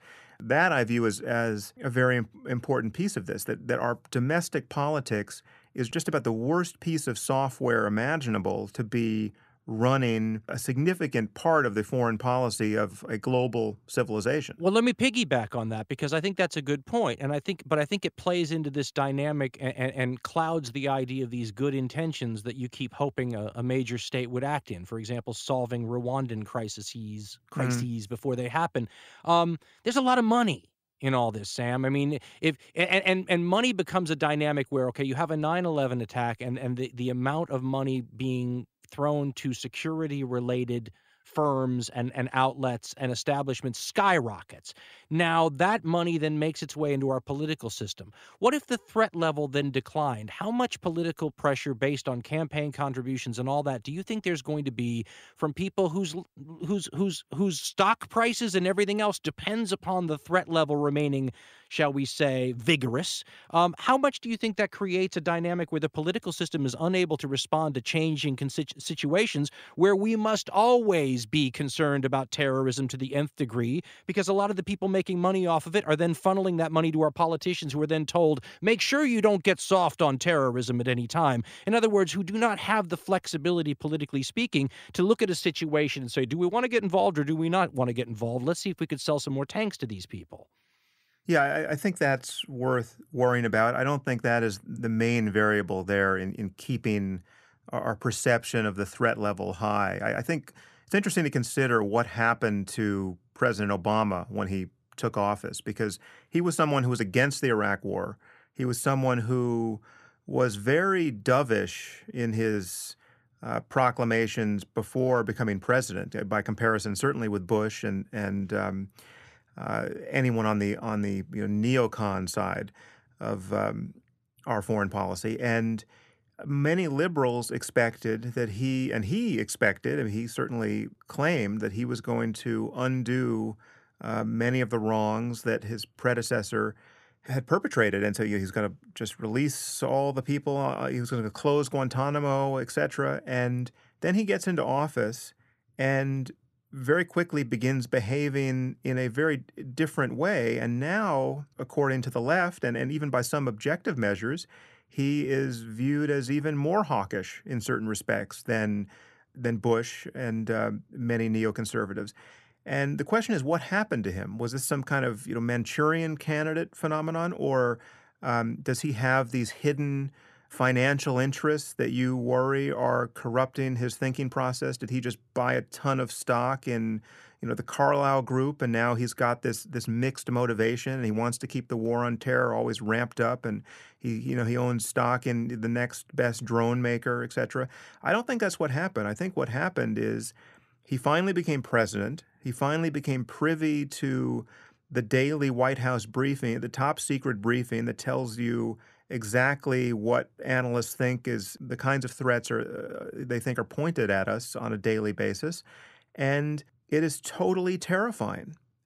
that I view as as a very important piece of this that that our domestic politics is just about the worst piece of software imaginable to be. Running a significant part of the foreign policy of a global civilization. Well, let me piggyback on that because I think that's a good point, and I think, but I think it plays into this dynamic and, and clouds the idea of these good intentions that you keep hoping a, a major state would act in. For example, solving Rwandan crises crises mm. before they happen. um There's a lot of money in all this, Sam. I mean, if and and, and money becomes a dynamic where okay, you have a 9/11 attack, and and the, the amount of money being thrown to security-related firms and, and outlets and establishments skyrockets. Now that money then makes its way into our political system. What if the threat level then declined? How much political pressure based on campaign contributions and all that do you think there's going to be from people whose whose whose who's stock prices and everything else depends upon the threat level remaining? Shall we say, vigorous? Um, how much do you think that creates a dynamic where the political system is unable to respond to changing consi- situations where we must always be concerned about terrorism to the nth degree? Because a lot of the people making money off of it are then funneling that money to our politicians who are then told, make sure you don't get soft on terrorism at any time. In other words, who do not have the flexibility, politically speaking, to look at a situation and say, do we want to get involved or do we not want to get involved? Let's see if we could sell some more tanks to these people. Yeah, I think that's worth worrying about. I don't think that is the main variable there in, in keeping our perception of the threat level high. I think it's interesting to consider what happened to President Obama when he took office, because he was someone who was against the Iraq War. He was someone who was very dovish in his uh, proclamations before becoming president. By comparison, certainly with Bush and and. Um, uh, anyone on the on the you know, neocon side of um, our foreign policy, and many liberals expected that he and he expected and he certainly claimed that he was going to undo uh, many of the wrongs that his predecessor had perpetrated. And so you know, he's going to just release all the people. Uh, he was going to close Guantanamo, etc. And then he gets into office and. Very quickly begins behaving in a very different way, and now, according to the left, and, and even by some objective measures, he is viewed as even more hawkish in certain respects than than Bush and uh, many neoconservatives. And the question is, what happened to him? Was this some kind of you know Manchurian candidate phenomenon, or um, does he have these hidden? Financial interests that you worry are corrupting his thinking process. Did he just buy a ton of stock in, you know, the Carlisle group? and now he's got this this mixed motivation, and he wants to keep the war on terror always ramped up. and he you know he owns stock in the next best drone maker, etc.? I don't think that's what happened. I think what happened is he finally became president. He finally became privy to the daily White House briefing, the top secret briefing that tells you, Exactly what analysts think is the kinds of threats are uh, they think are pointed at us on a daily basis, and it is totally terrifying.